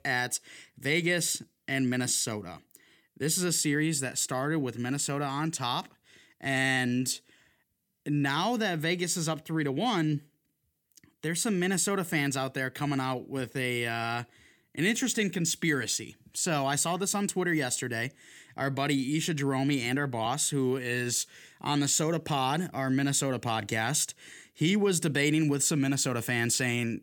at Vegas and Minnesota. This is a series that started with Minnesota on top, and now that Vegas is up three to one, there's some Minnesota fans out there coming out with a. Uh, an interesting conspiracy so i saw this on twitter yesterday our buddy isha jerome and our boss who is on the soda pod our minnesota podcast he was debating with some minnesota fans saying